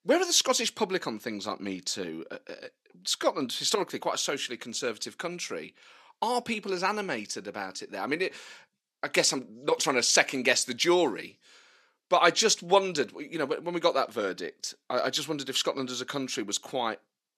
Where are the Scottish public on things like me too? Uh, uh, Scotland, historically, quite a socially conservative country. Are people as animated about it? There, I mean, I guess I'm not trying to second guess the jury, but I just wondered. You know, when we got that verdict, I, I just wondered if Scotland as a country was quite